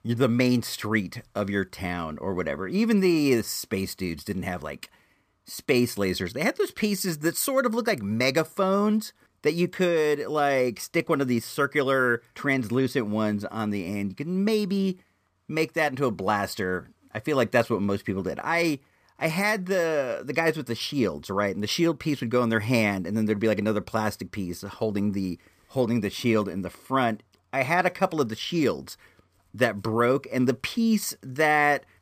The main street of your town, or whatever. Even the, the space dudes didn't have like space lasers. They had those pieces that sort of looked like megaphones that you could like stick one of these circular translucent ones on the end. You could maybe make that into a blaster. I feel like that's what most people did. I I had the the guys with the shields, right? And the shield piece would go in their hand, and then there'd be like another plastic piece holding the holding the shield in the front. I had a couple of the shields that broke and the piece that